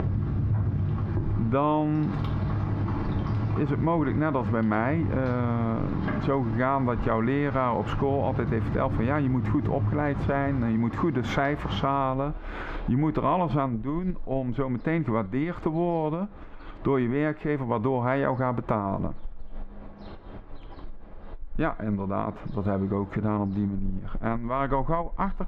dan is het mogelijk, net als bij mij... Euh, zo gegaan dat jouw leraar op school altijd heeft verteld... van ja, je moet goed opgeleid zijn, en je moet goede cijfers halen... je moet er alles aan doen om zo meteen gewaardeerd te worden... Door je werkgever, waardoor hij jou gaat betalen. Ja, inderdaad. Dat heb ik ook gedaan op die manier. En waar ik al gauw achter